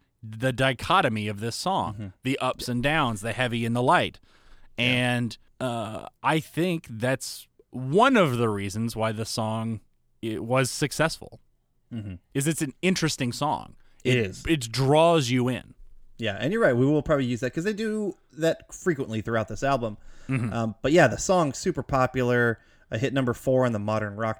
the dichotomy of this song, mm-hmm. the ups and downs, the heavy and the light. Yeah. And uh, I think that's one of the reasons why the song it was successful mm-hmm. is it's an interesting song. It, it is. It draws you in. Yeah, and you're right. We will probably use that because they do that frequently throughout this album. Mm-hmm. Um, but yeah, the song's super popular. A hit number four on the modern rock